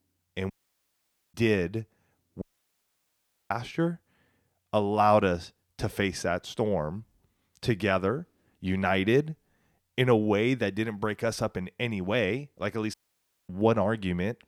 And did when pasture allowed us to face that storm together, united. In a way that didn't break us up in any way, like Elisa one argument